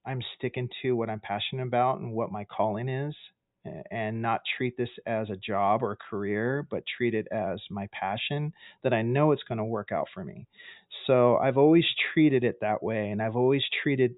I'm sticking to what I'm passionate about and what my calling is and not treat this as a job or a career, but treat it as my passion that I know it's gonna work out for me. So I've always treated it that way and I've always treated